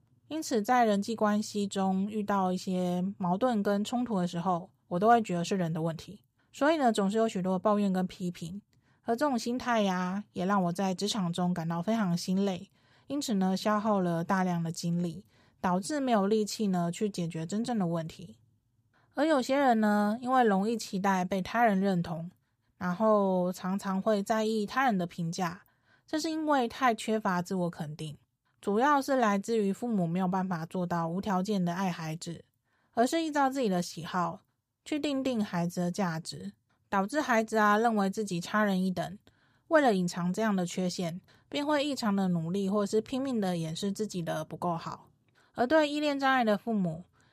。因此，在人际关系中遇到一些矛盾跟冲突的时候，我都会觉得是人的问题。所以呢，总是有许多抱怨跟批评，而这种心态呀、啊，也让我在职场中感到非常心累，因此呢，消耗了大量的精力，导致没有力气呢去解决真正的问题。而有些人呢，因为容易期待被他人认同，然后常常会在意他人的评价，这是因为太缺乏自我肯定，主要是来自于父母没有办法做到无条件的爱孩子，而是依照自己的喜好。去定定孩子的价值，导致孩子啊认为自己差人一等。为了隐藏这样的缺陷，便会异常的努力，或是拼命的掩饰自己的不够好。而对依恋障碍的父母